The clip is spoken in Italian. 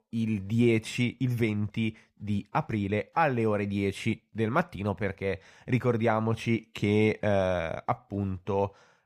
il 10, il 20 di aprile alle ore 10 del mattino perché ricordiamoci che eh, appunto